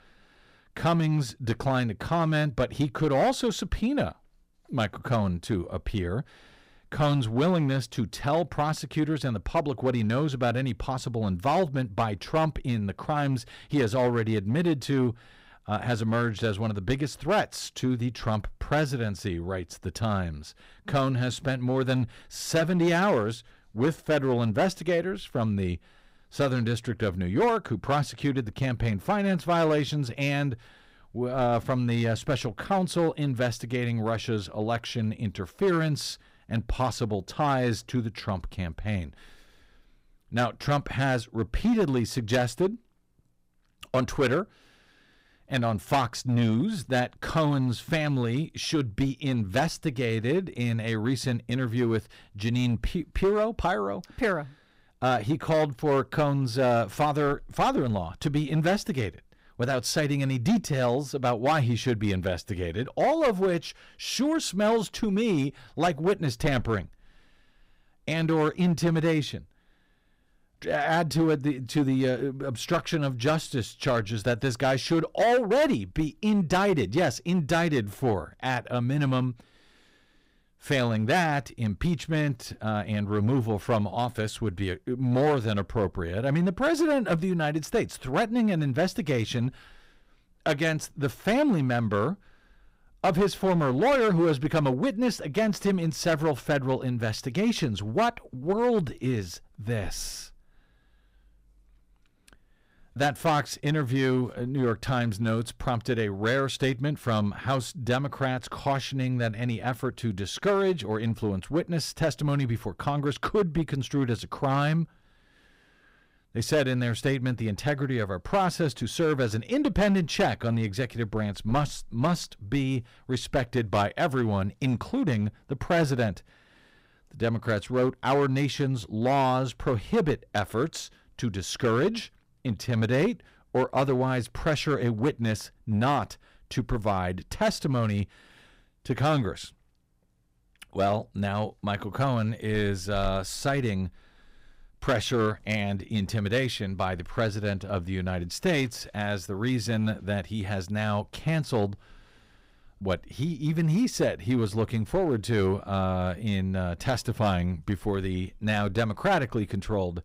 Cummings declined to comment, but he could also subpoena Michael Cohn to appear. Cohn's willingness to tell prosecutors and the public what he knows about any possible involvement by Trump in the crimes he has already admitted to uh, has emerged as one of the biggest threats to the Trump presidency, writes The Times. Cohn has spent more than 70 hours with federal investigators from the Southern District of New York, who prosecuted the campaign finance violations, and uh, from the uh, special counsel investigating Russia's election interference and possible ties to the trump campaign now trump has repeatedly suggested on twitter and on fox news that cohen's family should be investigated in a recent interview with janine P- piro piro uh, he called for cohen's uh, father, father-in-law to be investigated without citing any details about why he should be investigated all of which sure smells to me like witness tampering and or intimidation add to it the, to the uh, obstruction of justice charges that this guy should already be indicted yes indicted for at a minimum Failing that, impeachment uh, and removal from office would be more than appropriate. I mean, the president of the United States threatening an investigation against the family member of his former lawyer who has become a witness against him in several federal investigations. What world is this? That Fox interview, New York Times notes, prompted a rare statement from House Democrats cautioning that any effort to discourage or influence witness testimony before Congress could be construed as a crime. They said in their statement, "The integrity of our process to serve as an independent check on the executive branch must must be respected by everyone including the president." The Democrats wrote, "Our nation's laws prohibit efforts to discourage Intimidate or otherwise pressure a witness not to provide testimony to Congress. Well, now Michael Cohen is uh, citing pressure and intimidation by the President of the United States as the reason that he has now canceled what he even he said he was looking forward to uh, in uh, testifying before the now democratically controlled